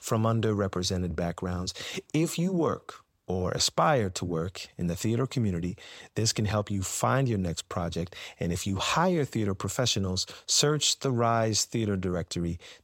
from underrepresented backgrounds. If you work. Or aspire to work in the theater community, this can help you find your next project. And if you hire theater professionals, search the Rise Theater directory